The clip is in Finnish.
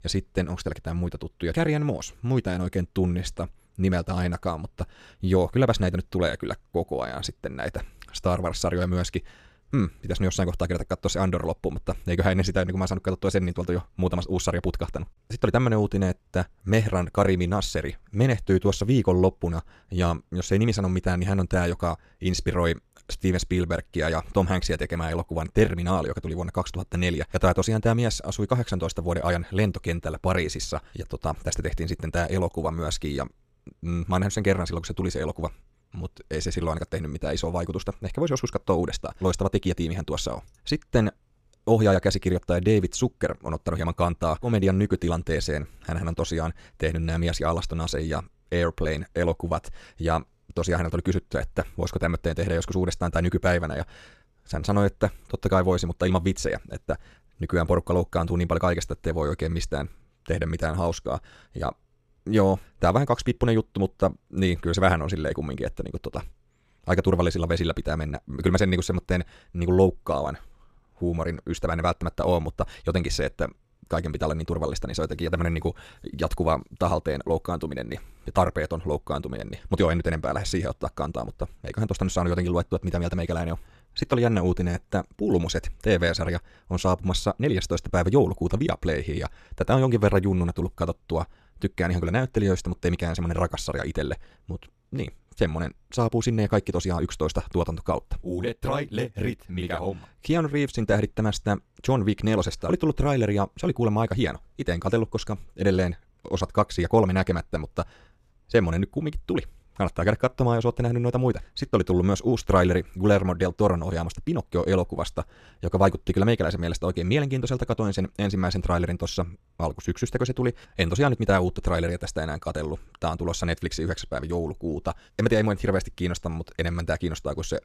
Ja sitten, onko täälläkin muita tuttuja? Carrie Moos. Muita en oikein tunnista nimeltä ainakaan, mutta joo, kylläpäs näitä nyt tulee kyllä koko ajan sitten näitä Star Wars-sarjoja myöskin hmm, pitäisi nyt jossain kohtaa kerätä katsoa se Andor loppu, mutta eiköhän ennen sitä, kun kuin mä oon saanut katsottua sen, niin tuolta jo muutama uusi sarja putkahtanut. Sitten oli tämmönen uutinen, että Mehran Karimi Nasseri menehtyy tuossa viikon loppuna, ja jos ei nimi sano mitään, niin hän on tää, joka inspiroi Steven Spielbergia ja Tom Hanksia tekemään elokuvan Terminaali, joka tuli vuonna 2004. Ja tämä tosiaan tämä mies asui 18 vuoden ajan lentokentällä Pariisissa. Ja tota, tästä tehtiin sitten tämä elokuva myöskin. Ja, mm, mä oon nähnyt sen kerran silloin, kun se tuli se elokuva. Mutta ei se silloin ainakaan tehnyt mitään isoa vaikutusta. Ehkä voisi joskus katsoa uudestaan. Loistava tekijätiimi hän tuossa on. Sitten ohjaaja käsikirjoittaja David Zucker on ottanut hieman kantaa komedian nykytilanteeseen. Hän on tosiaan tehnyt nämä mies ja alastonase ja airplane elokuvat. Ja tosiaan häneltä oli kysytty, että voisiko tämmöteen tehdä joskus uudestaan tai nykypäivänä. Ja sen sanoi, että totta kai voisi, mutta ilman vitsejä, että nykyään porukka loukkaantuu niin paljon kaikesta, että ei voi oikein mistään tehdä mitään hauskaa. Ja joo, tää on vähän kaksipiippunen juttu, mutta niin, kyllä se vähän on silleen kumminkin, että niinku, tota, aika turvallisilla vesillä pitää mennä. Kyllä mä sen niinku, semmoitteen niinku, loukkaavan huumorin ystävänne välttämättä oon, mutta jotenkin se, että kaiken pitää olla niin turvallista, niin se on jotenkin, ja tämmönen niinku, jatkuva tahalteen loukkaantuminen, niin ja tarpeeton loukkaantuminen. Niin. Mutta joo, en nyt enempää lähde siihen ottaa kantaa, mutta eiköhän tuosta nyt saanut jotenkin luettua, että mitä mieltä meikäläinen on. Sitten oli jännä uutinen, että Pulmuset TV-sarja on saapumassa 14. päivä joulukuuta Viaplayhin ja tätä on jonkin verran junnuna tullut katsottua. Tykkään ihan kyllä näyttelijöistä, mutta ei mikään semmonen rakassarja itselle. Mutta niin, semmonen saapuu sinne ja kaikki tosiaan 11 tuotantokautta. Uudet trailerit, mikä homma. Keanu Reevesin tähdittämästä John Wick 4. Oli tullut traileri ja se oli kuulemma aika hieno. Itse en koska edelleen osat 2 ja kolme näkemättä, mutta semmonen nyt kumminkin tuli. Kannattaa käydä katsomaan, jos olette nähnyt noita muita. Sitten oli tullut myös uusi traileri Guillermo del Toron ohjaamasta Pinocchio-elokuvasta joka vaikutti kyllä meikäläisen mielestä oikein mielenkiintoiselta. Katoin sen ensimmäisen trailerin tossa alkusyksystä, kun se tuli. En tosiaan nyt mitään uutta traileria tästä enää katellu, Tämä on tulossa Netflixin 9. päivä joulukuuta. En mä tiedä, ei mua nyt hirveästi kiinnosta, mutta enemmän tää kiinnostaa kuin se